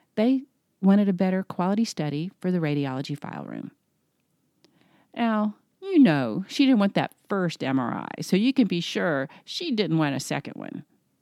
They Wanted a better quality study for the radiology file room. Now, you know she didn't want that first MRI, so you can be sure she didn't want a second one.